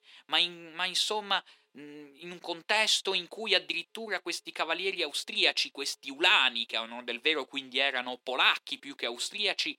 ma, in, ma insomma in un contesto in cui addirittura questi cavalieri austriaci questi ulani che hanno del vero quindi erano polacchi più che austriaci